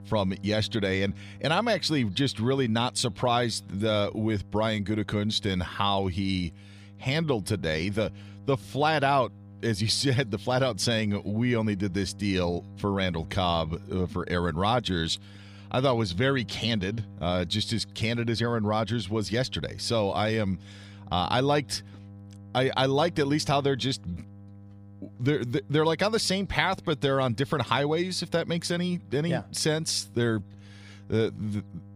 from yesterday and and I'm actually just really not surprised the, with Brian Gutekunst and how he handled today the the flat out as you said, the flat out saying, we only did this deal for Randall Cobb uh, for Aaron Rodgers, I thought was very candid, uh, just as candid as Aaron Rodgers was yesterday. So I am, uh, I liked, I, I liked at least how they're just, they're they're like on the same path, but they're on different highways, if that makes any any yeah. sense. They're, uh,